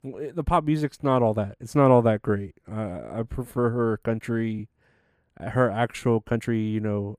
the pop music's not all that it's not all that great uh, i prefer her country her actual country you know